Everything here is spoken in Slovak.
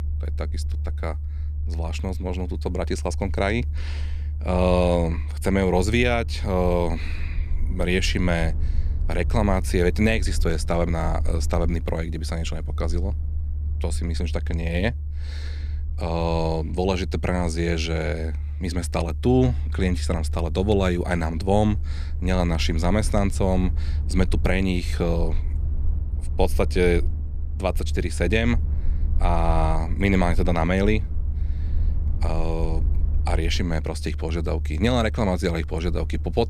to je takisto taká zvláštnosť možno v túto Bratislavskom kraji. Chceme ju rozvíjať, riešime reklamácie, veď neexistuje stavebná, stavebný projekt, kde by sa niečo nepokazilo. To si myslím, že také nie je. Uh, dôležité pre nás je, že my sme stále tu, klienti sa nám stále dovolajú, aj nám dvom, nielen našim zamestnancom. Sme tu pre nich uh, v podstate 24-7 a minimálne teda na maily uh, a riešime proste ich požiadavky. Nielen reklamácie, ale ich požiadavky. Po, po,